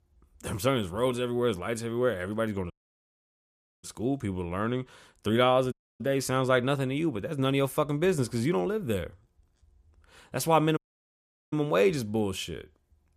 I'm certain there's roads everywhere, there's lights everywhere. Everybody's going to school, people are learning. Three dollars a day sounds like nothing to you, but that's none of your fucking business because you don't live there. That's why minimum wage is bullshit.